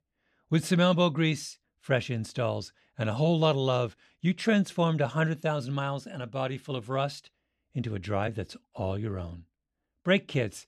With some elbow grease, fresh installs, and a whole lot of love, you transformed 100,000 miles and a body full of rust. Into a drive that's all your own. Brake kits,